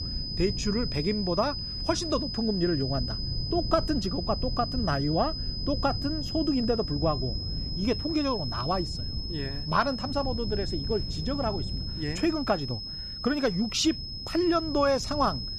대출을 백인보다 훨씬 더 높은 금리를 요구한다. 똑같은 직업과 똑같은 나이와 똑같은 소득인데도 불구하고 이게 통계적으로 나와 있어요. 예. 많은 탐사보도들에서 이걸 지적을 하고 있습니다. 예. 최근까지도. 그러니까 68년도의 상황,